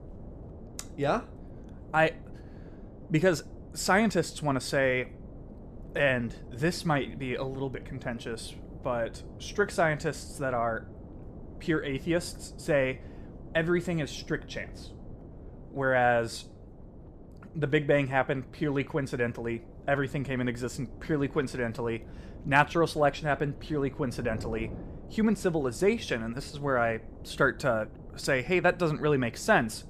Yeah? I because scientists want to say and this might be a little bit contentious, but strict scientists that are pure atheists say everything is strict chance. Whereas the big bang happened purely coincidentally everything came into existence purely coincidentally natural selection happened purely coincidentally human civilization and this is where i start to say hey that doesn't really make sense